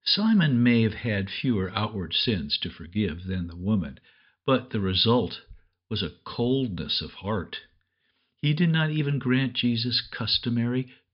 Simon may have had fewer outward sins to forgive than the woman, but the result was a coldness of heart. He did not even grant Jesus customary